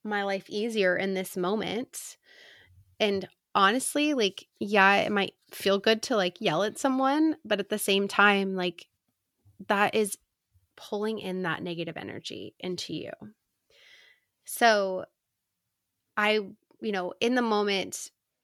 my life easier in this moment. And honestly, like, yeah, it might feel good to like yell at someone, but at the same time, like, that is pulling in that negative energy into you. So, I, you know, in the moment,